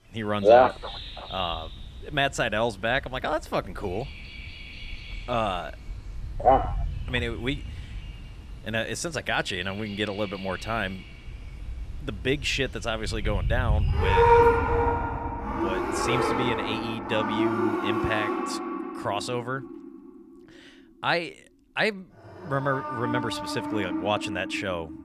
he runs yeah. out. Uh, Matt Seidel's back. I'm like, oh, that's fucking cool. Uh, yeah. I mean, it, we and uh, since I got you, you know, we can get a little bit more time. The big shit that's obviously going down with what seems to be an AEW Impact crossover. I I remember remember specifically like watching that show